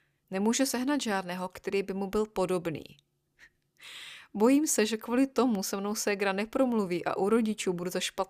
Nemůže sehnat žádného, který by mu byl podobný. Bojím se, že kvůli tomu se mnou ségra nepromluví a u rodičů budu ze